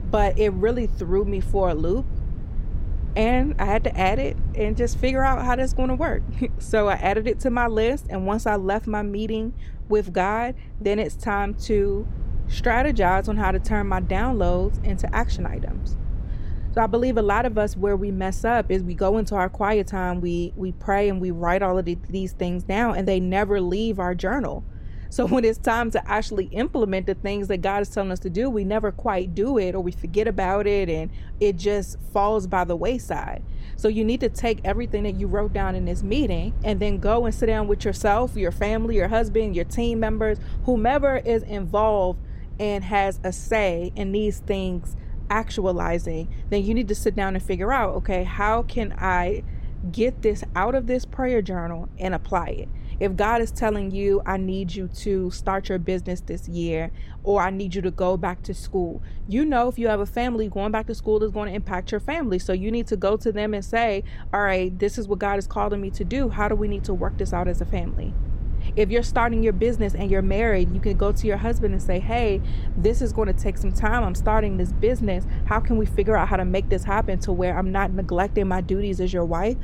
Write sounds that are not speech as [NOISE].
but it really threw me for a loop and i had to add it and just figure out how that's going to work [LAUGHS] so i added it to my list and once i left my meeting with god then it's time to strategize on how to turn my downloads into action items. So I believe a lot of us where we mess up is we go into our quiet time, we we pray and we write all of the, these things down and they never leave our journal. So, when it's time to actually implement the things that God is telling us to do, we never quite do it or we forget about it and it just falls by the wayside. So, you need to take everything that you wrote down in this meeting and then go and sit down with yourself, your family, your husband, your team members, whomever is involved and has a say in these things actualizing. Then you need to sit down and figure out okay, how can I? Get this out of this prayer journal and apply it. If God is telling you, I need you to start your business this year or I need you to go back to school, you know, if you have a family, going back to school is going to impact your family. So you need to go to them and say, All right, this is what God is calling me to do. How do we need to work this out as a family? if you're starting your business and you're married you can go to your husband and say hey this is going to take some time i'm starting this business how can we figure out how to make this happen to where i'm not neglecting my duties as your wife